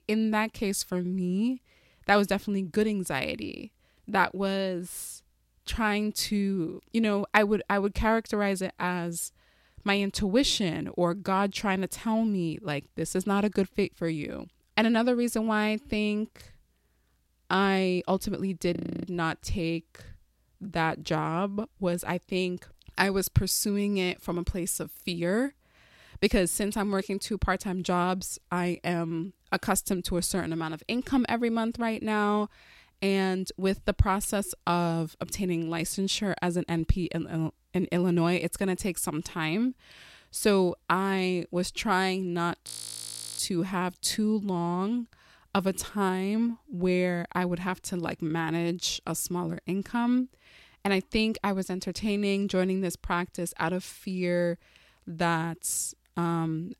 in that case for me, that was definitely good anxiety. That was trying to, you know, i would i would characterize it as my intuition or god trying to tell me like this is not a good fit for you. And another reason why i think i ultimately did not take that job was, I think, I was pursuing it from a place of fear because since I'm working two part time jobs, I am accustomed to a certain amount of income every month right now. And with the process of obtaining licensure as an NP in, in Illinois, it's going to take some time. So I was trying not to have too long of a time where I would have to like manage a smaller income. And I think I was entertaining joining this practice out of fear that um,